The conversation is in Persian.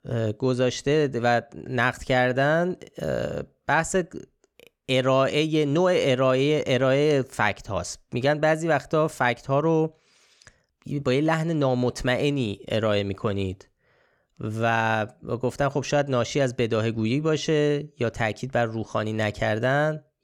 گذاشته و نقد کردن بحث ارائه نوع ارائه ارائه فکت هاست میگن بعضی وقتا فکت ها رو با یه لحن نامطمئنی ارائه میکنید و گفتن خب شاید ناشی از بداه گویی باشه یا تاکید بر روخانی نکردن